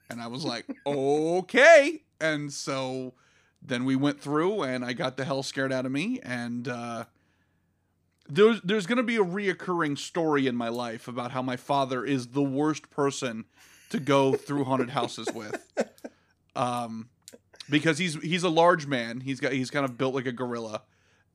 And I was like, "Okay." And so then we went through, and I got the hell scared out of me. And uh, there's there's gonna be a reoccurring story in my life about how my father is the worst person. To go through haunted houses with. Um, because he's he's a large man. He's got he's kind of built like a gorilla.